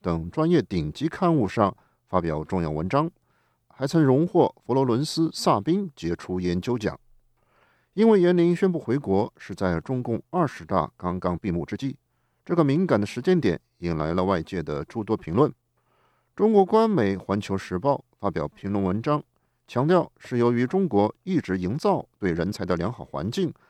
等专业顶级刊物上发表重要文章，还曾荣获佛罗伦斯·萨宾杰出研究奖。因为袁宁宣布回国，是在中共二十大刚刚闭幕之际。这个敏感的时间点引来了外界的诸多评论。中国官媒《环球时报》发表评论文章，强调是由于中国一直营造对人才的良好环境